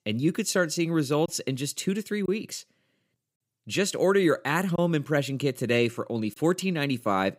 and you could start seeing results in just two to three weeks. Just order your at home impression kit today for only